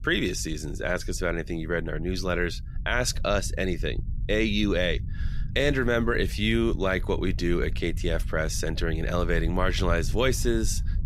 previous seasons. Ask us about anything you've read in our newsletters. Ask us anything. A U A and remember if you like what we do at ktf press centering and elevating marginalized voices